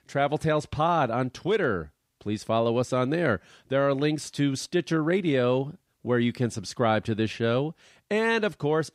Travel Tales Pod on Twitter. Please follow us on there. There are links to Stitcher Radio, where you can subscribe to this show. And of course,